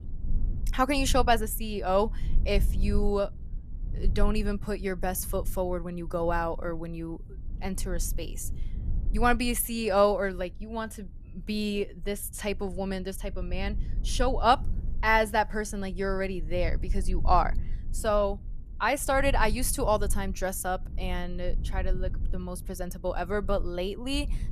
How can you show up as a CEO if you don't even put your best foot forward when you go out or when you enter a space? You want to be a CEO or like you want to be this type of woman, this type of man, show up as that person. Like you're already there because you are. So I started, I used to all the time dress up and try to look the most presentable ever. But lately,